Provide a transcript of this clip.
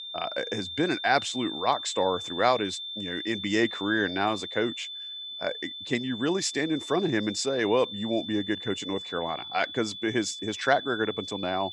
uh, has been an absolute rock star throughout his you know NBA career, and now as a coach, uh, can you really stand in front of him and say, "Well, you won't be a good coach in North Carolina"? Because uh, his his track record up until now